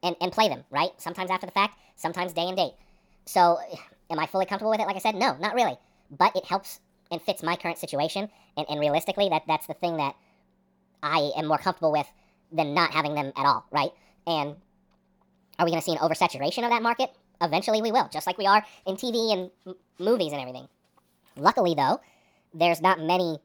and and play them, right? Sometimes after the fact, sometimes day and date. So Am I fully comfortable with it? Like I said, no, not really. But it helps and fits my current situation. And, and realistically, that, that's the thing that I am more comfortable with than not having them at all, right? And are we going to see an oversaturation of that market? Eventually, we will, just like we are in TV and movies and everything. Luckily, though there's not many